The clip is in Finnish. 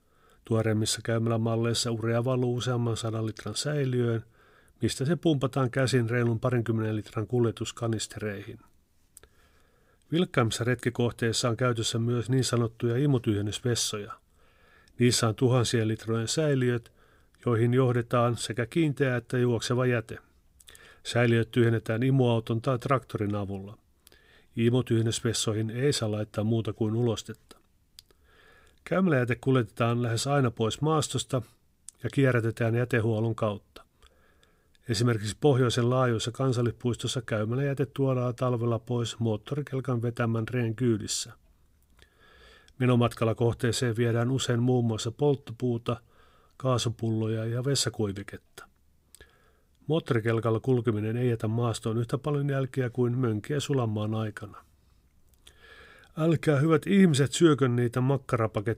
Tuoreimmissa käymälämalleissa urea valuu useamman sadan litran säiliöön, mistä se pumpataan käsin reilun parinkymmenen litran kuljetuskanistereihin. Vilkkaimmissa retkikohteissa on käytössä myös niin sanottuja imutyhjennysvessoja. Niissä on tuhansien litrojen säiliöt, joihin johdetaan sekä kiinteä että juokseva jäte. Säiliöt tyhjennetään imuauton tai traktorin avulla. Imutyhjennysvessoihin ei saa laittaa muuta kuin ulostetta. Käymäläjäte kuljetetaan lähes aina pois maastosta ja kierrätetään jätehuollon kautta. Esimerkiksi pohjoisen laajoissa kansallispuistossa käymäläjäte tuodaan talvella pois moottorikelkan vetämän reen kyydissä. Menomatkalla kohteeseen viedään usein muun muassa polttopuuta, kaasupulloja ja vessakuiviketta. Motrikelkalla kulkeminen ei jätä maastoon yhtä paljon jälkeä kuin mönkiä sulamaan aikana. Älkää hyvät ihmiset syökö niitä